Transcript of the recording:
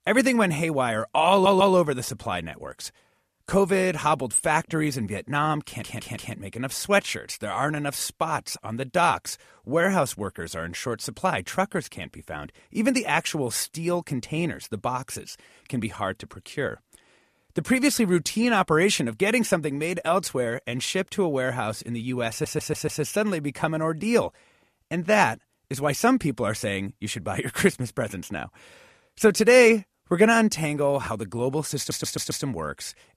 Everything went haywire all over the supply networks. COVID hobbled factories in Vietnam can't make enough sweatshirts. There aren't enough spots on the docks. Warehouse workers are in short supply. Truckers can't be found. Even the actual steel containers, the boxes, can be hard to procure. The previously routine operation of getting something made elsewhere and shipped to a warehouse in the U.S. has suddenly become an ordeal. And that is why some people are saying you should buy your Christmas presents now. So today, we're going to untangle how the global system works